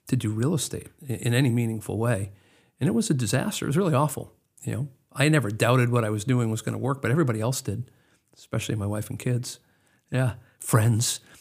to do real estate in any meaningful way. and it was a disaster. it was really awful. you know, i never doubted what i was doing was going to work, but everybody else did especially my wife and kids yeah friends